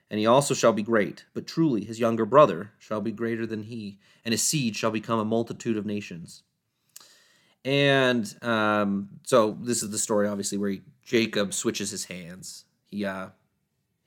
and he also shall be great, but truly his younger brother shall be greater than he and his seed shall become a multitude of nations And um, so this is the story obviously where he, Jacob switches his hands he, uh,